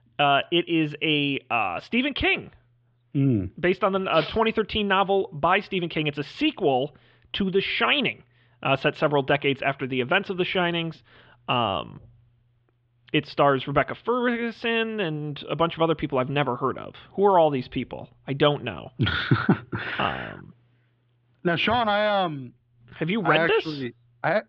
it is a uh, Stephen King. Mm. based on the uh, 2013 novel by stephen king it's a sequel to the shining uh, set several decades after the events of the shinings um, it stars rebecca ferguson and a bunch of other people i've never heard of who are all these people i don't know um, now sean i am um, have you read I actually, this I,